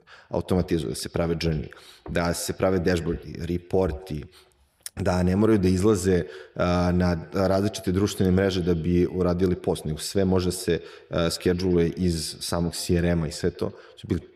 automatizuje, da se prave journey, da se prave dashboardi, reporti, da ne moraju da izlaze a, na različite društvene mreže da bi uradili post, sve može se skedžuluje iz samog CRM-a i sve to, su bili